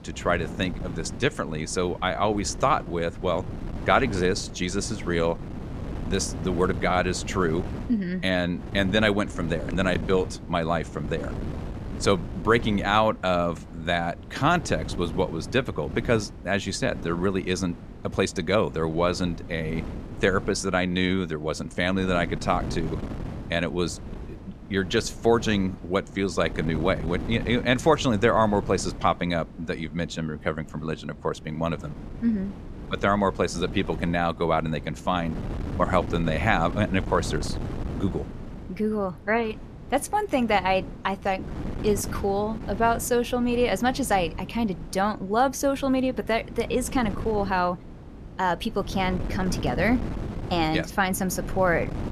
to try to think of this differently so i always thought with well god exists jesus is real this the word of god is true mm-hmm. and and then i went from there and then i built my life from there so breaking out of that context was what was difficult because, as you said, there really isn't a place to go. There wasn't a therapist that I knew. There wasn't family that I could talk to, and it was—you're just forging what feels like a new way. And fortunately, there are more places popping up that you've mentioned, recovering from religion, of course, being one of them. Mm-hmm. But there are more places that people can now go out and they can find more help than they have. And of course, there's Google. Google, right? That's one thing that I—I I think is cool about social media as much as I, I kind of don't love social media but that that is kind of cool how uh, people can come together and yeah. find some support